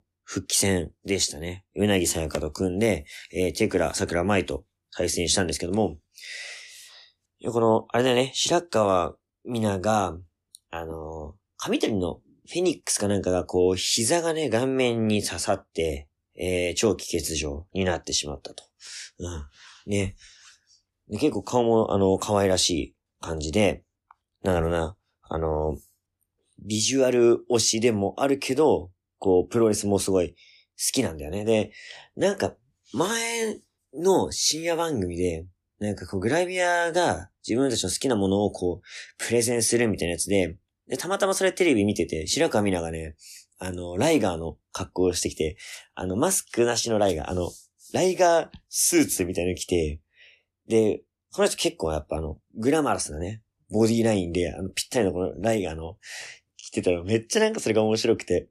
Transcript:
復帰戦でしたね。うなぎさやかと組んで、手倉くさくら舞と対戦したんですけども、この、あれだね、白川美奈が、あの、神鳥のフェニックスかなんかが、こう、膝がね、顔面に刺さって、えー、長期欠場になってしまったと。うん。ねで。結構顔も、あの、可愛らしい感じで、なんだろうな、あの、ビジュアル推しでもあるけど、こう、プロレスもすごい好きなんだよね。で、なんか、前の深夜番組で、なんかこう、グラビアが自分たちの好きなものをこう、プレゼンするみたいなやつで、で、たまたまそれテレビ見てて、白川みながね、あの、ライガーの格好をしてきて、あの、マスクなしのライガー、あの、ライガースーツみたいなの着て、で、この人結構やっぱあの、グラマラスなね、ボディラインで、あの、ぴったりのこのライガーの着てたらめっちゃなんかそれが面白くて